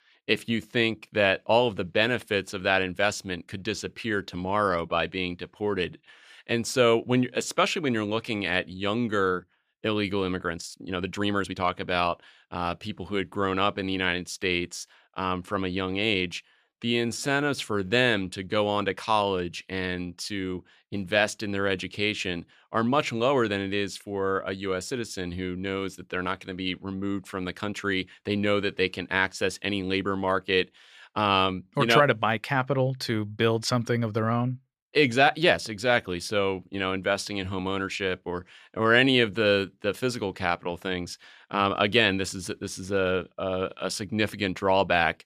if you think that all of the benefits of that investment could disappear tomorrow by being deported, and so when you're, especially when you're looking at younger illegal immigrants, you know the dreamers we talk about, uh, people who had grown up in the United States um, from a young age. The incentives for them to go on to college and to invest in their education are much lower than it is for a U.S. citizen who knows that they're not going to be removed from the country. They know that they can access any labor market, um, or you know, try to buy capital to build something of their own. Exact. Yes, exactly. So you know, investing in home ownership or, or any of the, the physical capital things. Um, again, this is this is a, a, a significant drawback.